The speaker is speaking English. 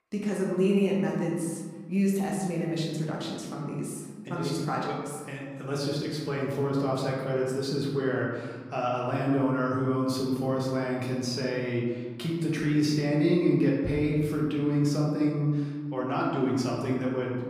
because of lenient methods. Used to estimate emissions reductions from these and from these projects. A, what, and, and let's just explain forest offset credits. This is where uh, a landowner who owns some forest land can say keep the trees standing and get paid for doing something or not doing something that would